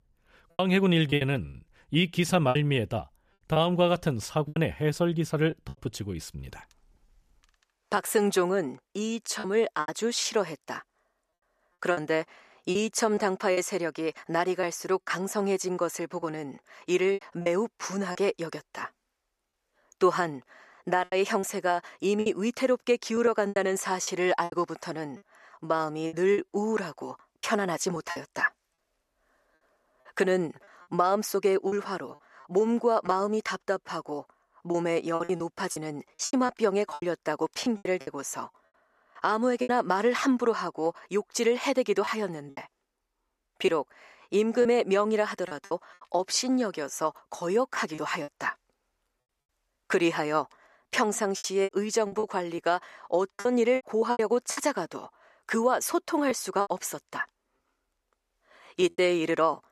광해군 일기에는 이 기사 말미에다 다음과 같은 사관의 해설기사를 덧붙이고 있습니다. 박승종은 이이첨을 아주 싫어했다. 그런데 이이첨 당파의 세력이 날이 갈수록 강성해진 것을 보고는 이를 매우 분하게 여겼다. 또한 나라의 형세가 이미 위태롭게 기울어간다는 사실을 알고부터는 마음이 늘 우울하고 편안하지 못하였다. 그는 마음속의 울화로 몸과 마음이 답답하고 몸에 열이 높아지는 심화병에 걸렸다고 핑계를 대고서 아무에게나 말을 함부로 하고 욕지를 해대기도 하였는데 비록 임금의 명이라 하더라도 업신여겨서 거역하기도 하였다. 그리하여 평상시에 의정부 관리가 어떤 일을 고하려고 찾아가도 그와 소통할 수가 없었다. 이때에 이르러